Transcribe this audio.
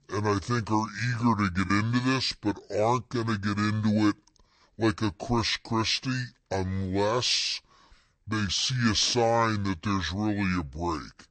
and I think are eager to get into this, but aren't going to get into it like a Chris Christie unless they see a sign that there's really a break.